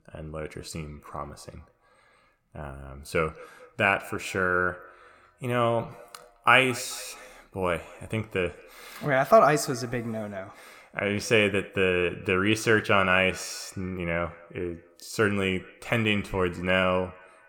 and literature seem promising. Um, so that for sure, you know, ice. Boy, I think the. Wait, yeah, I thought ice was a big no-no. I would say that the the research on ice, you know, is certainly tending towards no uh,